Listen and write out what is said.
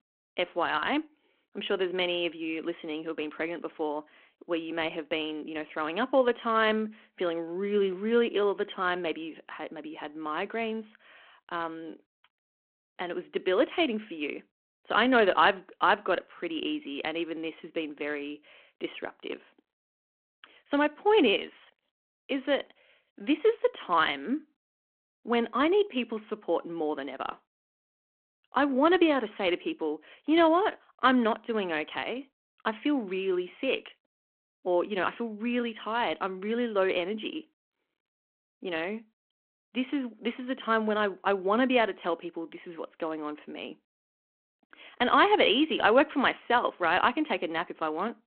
fyi i'm sure there's many of you listening who have been pregnant before where you may have been you know throwing up all the time feeling really really ill all the time maybe you've had maybe you had migraines um, and it was debilitating for you. So I know that I've I've got it pretty easy, and even this has been very disruptive. So my point is, is that this is the time when I need people's support more than ever. I want to be able to say to people, you know what? I'm not doing okay. I feel really sick, or you know I feel really tired. I'm really low energy. You know. This is, this is the time when I, I want to be able to tell people this is what's going on for me. And I have it easy. I work for myself, right? I can take a nap if I want